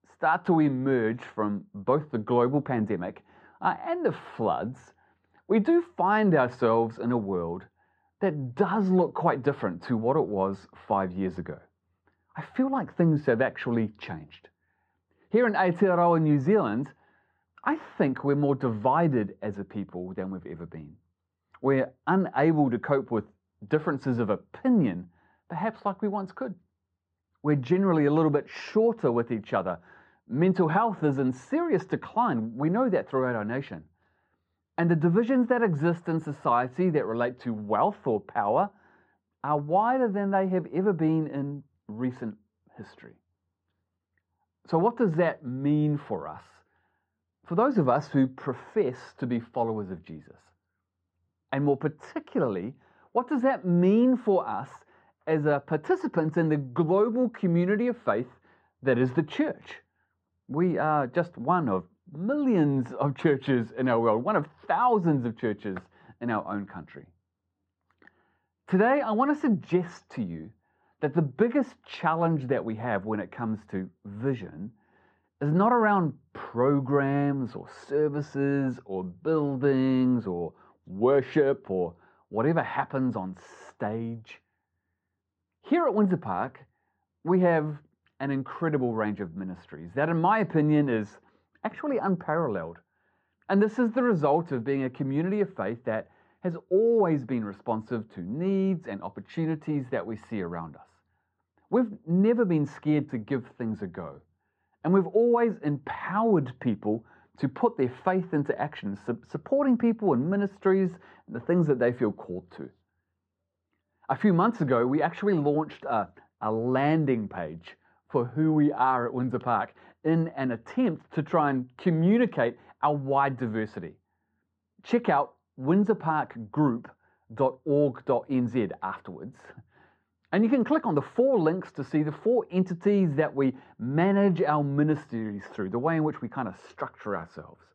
Start to emerge from both the global pandemic uh, and the floods, we do find ourselves in a world that does look quite different to what it was five years ago. I feel like things have actually changed. Here in Aotearoa, New Zealand, I think we're more divided as a people than we've ever been. We're unable to cope with differences of opinion, perhaps like we once could. We're generally a little bit shorter with each other. Mental health is in serious decline. We know that throughout our nation. And the divisions that exist in society that relate to wealth or power are wider than they have ever been in recent history. So, what does that mean for us, for those of us who profess to be followers of Jesus? And more particularly, what does that mean for us? As a participant in the global community of faith that is the church, we are just one of millions of churches in our world, one of thousands of churches in our own country. Today, I want to suggest to you that the biggest challenge that we have when it comes to vision is not around programs or services or buildings or worship or whatever happens on stage. Here at Windsor Park, we have an incredible range of ministries that, in my opinion, is actually unparalleled. And this is the result of being a community of faith that has always been responsive to needs and opportunities that we see around us. We've never been scared to give things a go. And we've always empowered people to put their faith into action, supporting people in ministries and the things that they feel called to. A few months ago, we actually launched a, a landing page for who we are at Windsor Park in an attempt to try and communicate our wide diversity. Check out WindsorParkGroup.org.nz afterwards, and you can click on the four links to see the four entities that we manage our ministries through—the way in which we kind of structure ourselves.